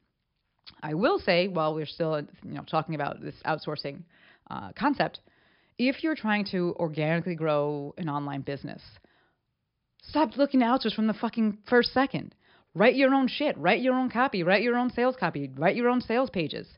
I will say, while we're still you know, talking about this outsourcing uh, concept, if you're trying to organically grow an online business, stop looking to outsource from the fucking first second. Write your own shit, write your own copy, write your own sales copy, write your own sales pages,